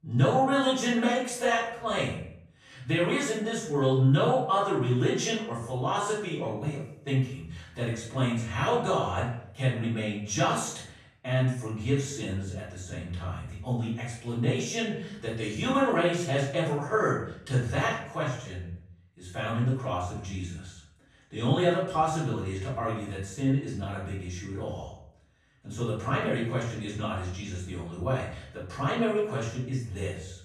No religion makes that claim. There is in this world no other religion or philosophy or way of thinking that explains how God can remain just and forgive sins at the same time. The only explanation that the human race has ever heard to that question is found in the cross of Jesus. The only other possibility is to argue that sin is not a big issue at all. And so the primary question is not, is Jesus the only way? The primary question is this.